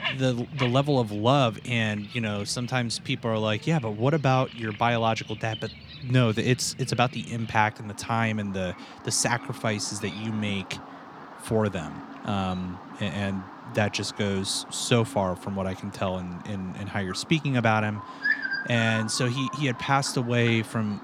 the the level of love, and you know sometimes people are like, "Yeah, but what about your biological dad?" But no, the, it's it's about the impact and the time and the the sacrifices that you make for them, um, and, and that just goes so far from what I can tell and and how you're speaking about him. And so he he had passed away from